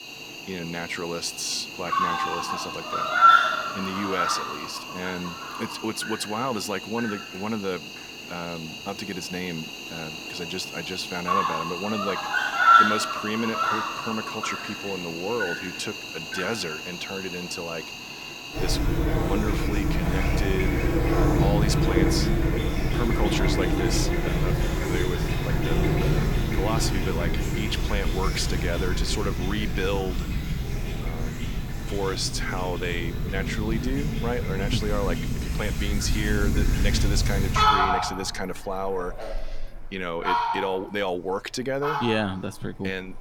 you know, naturalists, black naturalists and stuff like that. In the US at least. And it's what's what's wild is like one of the one of the um, I have to get his name because um, I just I just found out about him. But one of the, like the most preeminent per- permaculture people in the world who took a desert and turned it into like this wonderfully connected all these plants. Uh, permaculture is like this. I don't know if you're familiar with like the um, philosophy, but like each plant works together to sort of rebuild. Um, forests how they naturally do, right? Or naturally are like if you plant beans here the, next to this kind of tree, next to this kind of flower, you know, it it all they all work together. Yeah, that's pretty cool. And and the